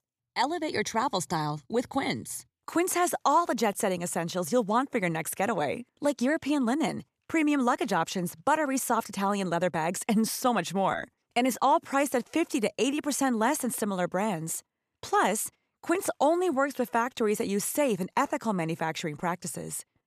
elevate your travel style with quince quince has all the jet setting essentials you'll want for your next getaway like european linen premium luggage options buttery soft italian leather bags and so much more and is all priced at 50 to 80 percent less than similar brands plus Quince only works with factories that use safe and ethical manufacturing practices.